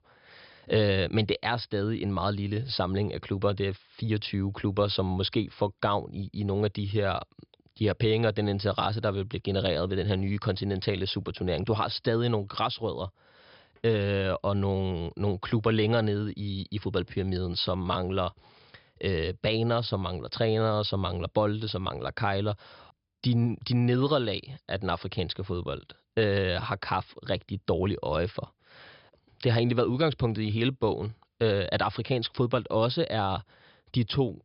Øh, men det er stadig en meget lille samling af klubber. Det er 24 klubber, som måske får gavn i, i nogle af de her... De her penge og den interesse, der vil blive genereret ved den her nye kontinentale superturnering. Du har stadig nogle græsrødder øh, og nogle, nogle klubber længere nede i, i fodboldpyramiden, som mangler øh, baner, som mangler trænere, som mangler bolde, som mangler kejler. De, de nedre lag af den afrikanske fodbold øh, har kaf rigtig dårlig øje for. Det har egentlig været udgangspunktet i hele bogen, øh, at afrikansk fodbold også er de to